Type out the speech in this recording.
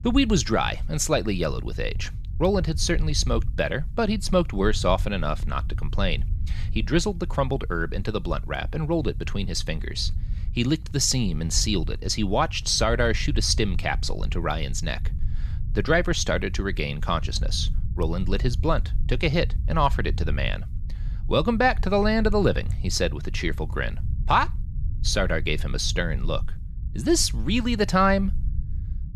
The weed was dry and slightly yellowed with age. Roland had certainly smoked better, but he'd smoked worse often enough not to complain. He drizzled the crumbled herb into the blunt wrap and rolled it between his fingers. He licked the seam and sealed it as he watched Sardar shoot a stem capsule into Ryan's neck. The driver started to regain consciousness. Roland lit his blunt, took a hit, and offered it to the man. Welcome back to the land of the living, he said with a cheerful grin. Pot? Sardar gave him a stern look. Is this really the time?